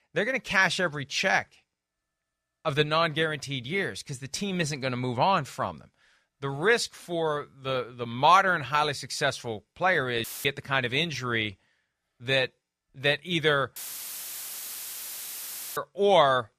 they're going to cash every check of the non-guaranteed years cuz the team isn't going to move on from them the risk for the the modern highly successful player is get the kind of injury that that either career or